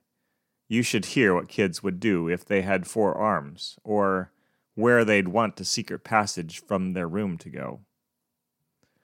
you should hear what kids would do if they had four arms or where they'd want a the secret passage from their room to go